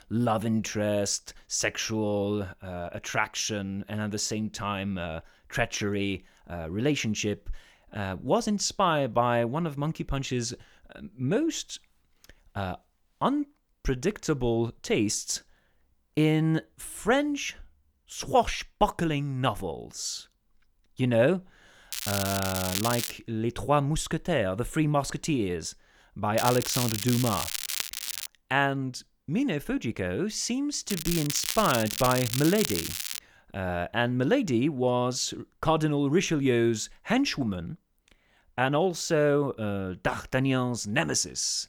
love interest, sexual uh, attraction, and at the same time treachery uh, relationship, uh, was inspired by one of Monkey Punch's most uh, un. Predictable tastes in French swashbuckling novels, you know, uh, like Les Trois Mousquetaires, The Three Musketeers by Alexandre Dumas. And Mino Fujiko seems to be inspired by Milady. Uh, and Milady was Cardinal Richelieu's henchwoman and also uh, D'Artagnan's nemesis.